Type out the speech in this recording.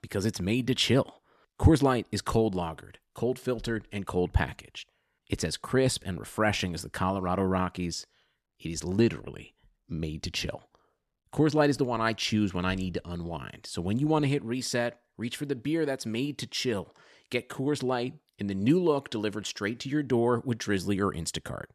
because it's made to chill. Coors Light is cold lagered, cold filtered, and cold packaged. It's as crisp and refreshing as the Colorado Rockies. It is literally made to chill. Coors Light is the one I choose when I need to unwind. So when you want to hit reset, Reach for the beer that's made to chill. Get Coors Light in the new look delivered straight to your door with Drizzly or Instacart.